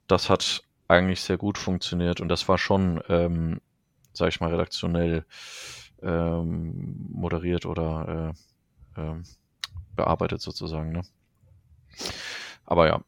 das hat eigentlich sehr gut funktioniert und das war schon ähm, sag ich mal redaktionell ähm, moderiert oder äh, ähm, bearbeitet sozusagen. Ne? Aber ja,